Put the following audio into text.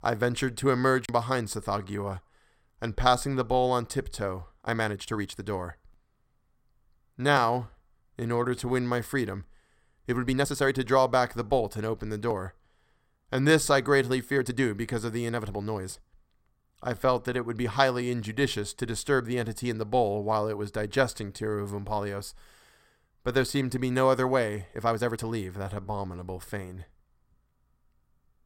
I ventured to emerge from behind Sothagua, and passing the bowl on tiptoe, I managed to reach the door. Now, in order to win my freedom it would be necessary to draw back the bolt and open the door and this i greatly feared to do because of the inevitable noise i felt that it would be highly injudicious to disturb the entity in the bowl while it was digesting tiruvambalios but there seemed to be no other way if i was ever to leave that abominable fane